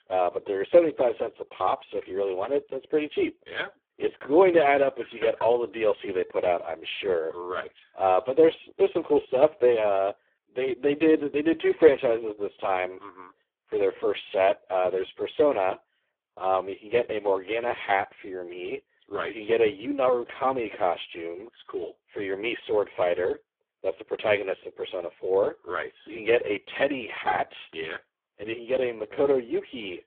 but they're seventy-five cents a pop, so if you really want it, that's pretty cheap. Yeah. It's going to add up if you get all the DLC they put out, I'm sure. Right. Uh, but there's there's some cool stuff. They uh they they did they did two franchises this time mm-hmm. for their first set. Uh There's Persona. Um, you can get a Morgana hat for your me. Right. You can get a Unarukami costume. It's cool. For your me sword fighter. That's the protagonist of Persona Four, right? You can get a Teddy hat, yeah, and you can get a Makoto Yuki